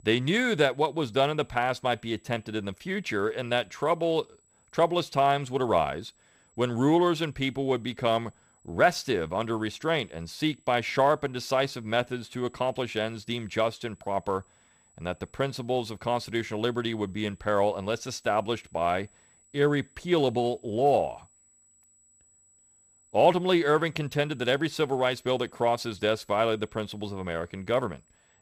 They knew that what was done in the past might be attempted in the future, and that trouble, troublous times would arise. When rulers and people would become restive under restraint and seek by sharp and decisive methods to accomplish ends deemed just and proper, and that the principles of constitutional liberty would be in peril unless established by irrepealable law. Ultimately, Irving contended that every civil rights bill that crossed his desk violated the principles of American government,